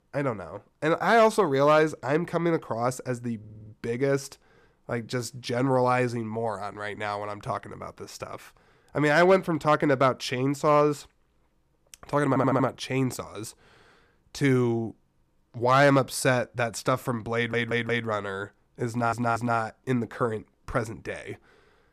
i don't know and i also realize i'm coming across as the biggest like just generalizing more on right now when I'm talking about this stuff. I mean, I went from talking about chainsaws talking about chainsaws to why I'm upset that stuff from Blade Runner is not in the current present day.